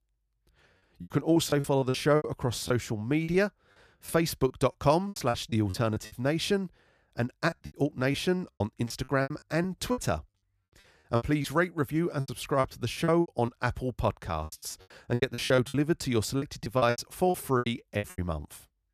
you can also follow the show across social media facebook.com slash the alternative nation and at the alt nation on instagram and twitter and please rate, review, and subscribe to the show on Apple Podcasts and get the show delivered to your selected device for free every month.